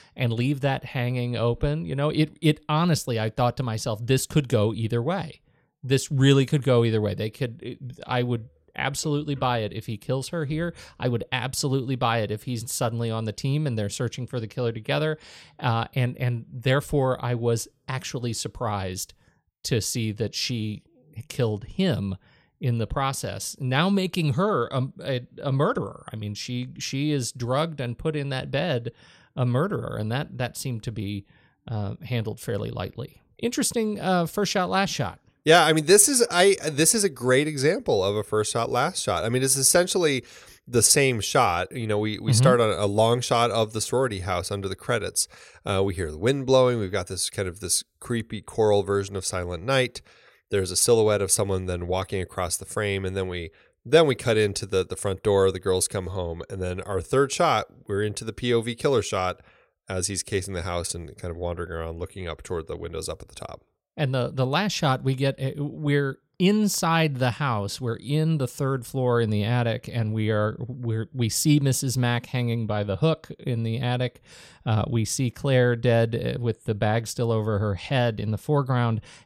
and leave that hanging open. You know, it it honestly, I thought to myself this could go either way. This really could go either way. They could I would Absolutely buy it if he kills her here I would absolutely buy it if he's suddenly on the team and they're searching for the killer together uh, and and therefore I was actually surprised to see that she killed him in the process now making her a, a, a murderer I mean she she is drugged and put in that bed a murderer and that that seemed to be uh, handled fairly lightly interesting uh, first shot last shot yeah i mean this is, I, this is a great example of a first shot last shot i mean it's essentially the same shot you know we, we mm-hmm. start on a long shot of the sorority house under the credits uh, we hear the wind blowing we've got this kind of this creepy choral version of silent night there's a silhouette of someone then walking across the frame and then we then we cut into the, the front door the girls come home and then our third shot we're into the pov killer shot as he's casing the house and kind of wandering around looking up toward the windows up at the top and the, the last shot we get we're inside the house we're in the third floor in the attic and we are we're, we see mrs mack hanging by the hook in the attic uh, we see claire dead with the bag still over her head in the foreground